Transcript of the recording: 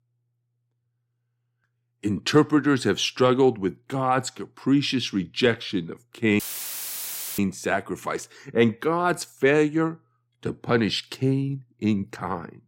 interpreters have struggled with god's capricious rejection of cain's sacrifice and god's failure to punish cain in